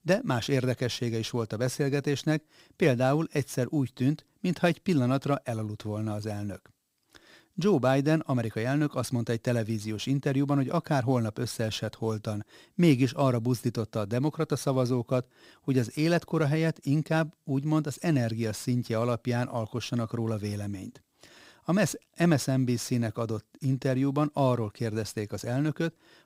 De más érdekessége is volt a beszélgetésnek, például egyszer úgy tűnt, mintha egy pillanatra elaludt volna az elnök. Joe Biden, amerikai elnök azt mondta egy televíziós interjúban, hogy akár holnap összeesett holtan, mégis arra buzdította a demokrata szavazókat, hogy az életkora helyett inkább úgymond az energia szintje alapján alkossanak róla véleményt. A MSNBC-nek adott interjúban arról kérdezték az elnököt,